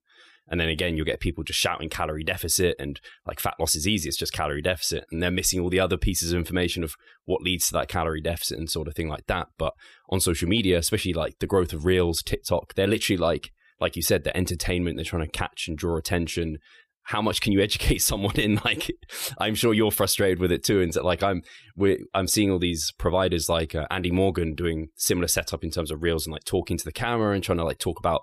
and then again you'll get people just shouting calorie deficit and like fat loss is easy it's just calorie deficit and they're missing all the other pieces of information of what leads to that calorie deficit and sort of thing like that but on social media especially like the growth of reels tiktok they're literally like like you said the entertainment they're trying to catch and draw attention how much can you educate someone in? Like, I'm sure you're frustrated with it too. And that, so, like, I'm we I'm seeing all these providers like uh, Andy Morgan doing similar setup in terms of reels and like talking to the camera and trying to like talk about